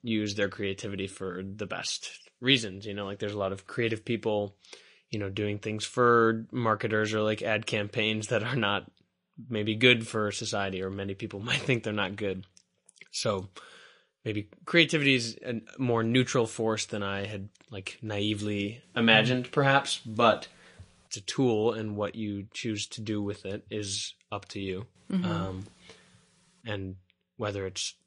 use their creativity for the best reasons, you know, like there's a lot of creative people, you know, doing things for marketers or like ad campaigns that are not maybe good for society or many people might think they're not good. So maybe creativity is a more neutral force than i had like naively imagined perhaps but it's a tool and what you choose to do with it is up to you mm-hmm. um, and whether it's